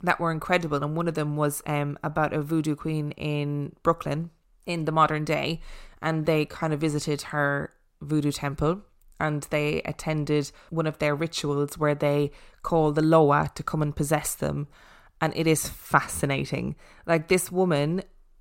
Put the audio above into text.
that were incredible. And one of them was um, about a voodoo queen in Brooklyn in the modern day. And they kind of visited her voodoo temple and they attended one of their rituals where they call the Loa to come and possess them. And it is fascinating. Like this woman